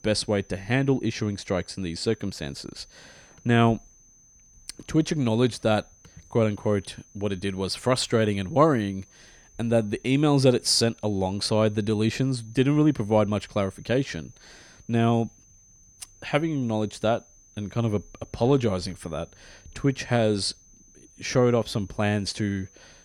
best way to handle issuing strikes in these circumstances. Now, Twitch acknowledged that. Quote unquote, what it did was frustrating and worrying, and that the emails that it sent alongside the deletions didn't really provide much clarification. Now, having acknowledged that and kind of a- apologizing for that, Twitch has showed off some plans to